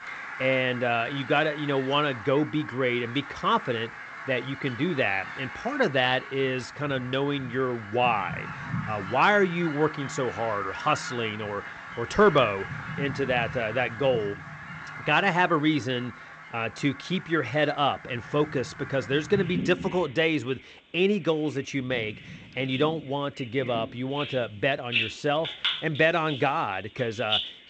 and uh, you gotta you know want to go be great and be confident that you can do that and part of that is kind of knowing your why uh, why are you working so hard or hustling or, or turbo into that uh, that goal got to have a reason uh, to keep your head up and focus because there's going to be difficult days with any goals that you make and you don't want to give up you want to bet on yourself and bet on god because